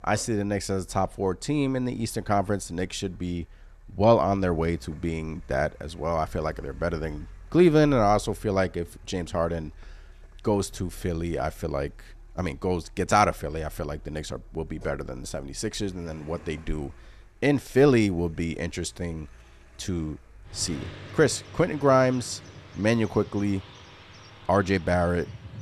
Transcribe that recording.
I see the Knicks as a top four team in the Eastern Conference. The Knicks should be well on their way to being that as well. I feel like they're better than cleveland and i also feel like if james harden goes to philly i feel like i mean goes gets out of philly i feel like the knicks are will be better than the 76ers and then what they do in philly will be interesting to see chris quentin grimes manuel quickly rj barrett